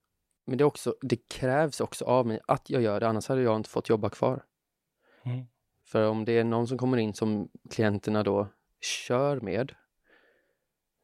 Men det, är också, det krävs också av mig att jag gör det, annars hade jag inte fått jobba kvar. Mm. För om det är någon som kommer in som klienterna då kör med,